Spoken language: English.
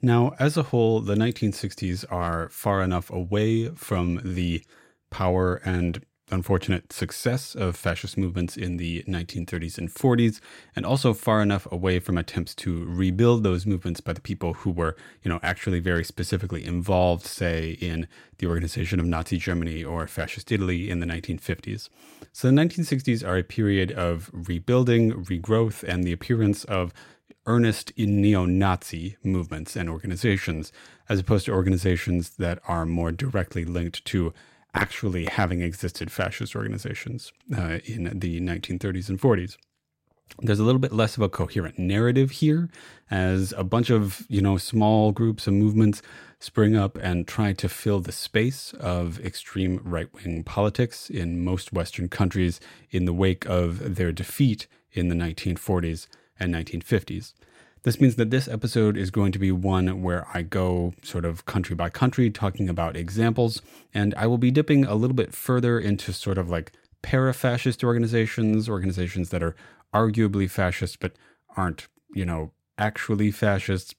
Now, as a whole, the 1960s are far enough away from the power and Unfortunate success of fascist movements in the 1930s and 40s, and also far enough away from attempts to rebuild those movements by the people who were, you know, actually very specifically involved, say, in the organization of Nazi Germany or fascist Italy in the 1950s. So the 1960s are a period of rebuilding, regrowth, and the appearance of earnest neo Nazi movements and organizations, as opposed to organizations that are more directly linked to actually having existed fascist organizations uh, in the 1930s and 40s there's a little bit less of a coherent narrative here as a bunch of you know small groups and movements spring up and try to fill the space of extreme right-wing politics in most western countries in the wake of their defeat in the 1940s and 1950s this means that this episode is going to be one where I go sort of country by country talking about examples. And I will be dipping a little bit further into sort of like para fascist organizations, organizations that are arguably fascist but aren't, you know, actually fascist,